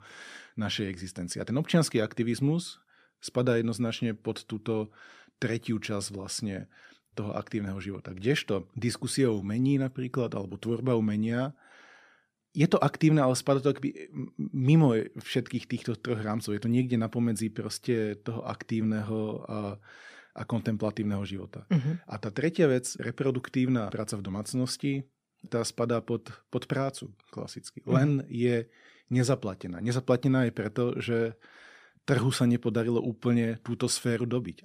našej existencie. A ten občianský aktivizmus spadá jednoznačne pod túto tretiu časť vlastne toho aktívneho života. Kdežto? o mení napríklad, alebo tvorbou menia. Je to aktívne, ale spadá to akby mimo všetkých týchto troch rámcov. Je to niekde proste toho aktívneho a, a kontemplatívneho života. Uh-huh. A tá tretia vec, reproduktívna práca v domácnosti, tá spadá pod, pod prácu, klasicky. Uh-huh. Len je nezaplatená. Nezaplatená je preto, že trhu sa nepodarilo úplne túto sféru dobiť.